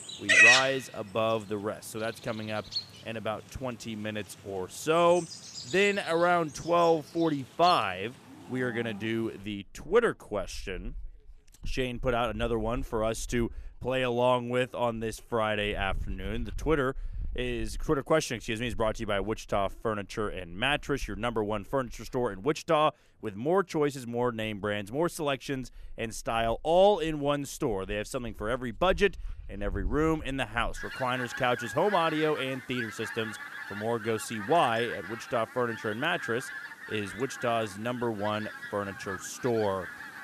We rise above the rest. So that's coming up in about 20 minutes or so. Then around 1245, we are going to do the Twitter question. Shane put out another one for us to play along with on this Friday afternoon. The Twitter is Twitter question, excuse me, is brought to you by Wichita Furniture and Mattress, your number one furniture store in Wichita with more choices, more name brands, more selections, and style, all in one store. They have something for every budget. In every room in the house, recliners, couches, home audio, and theater systems. For more, go see why at Wichita Furniture and Mattress is Wichita's number one furniture store.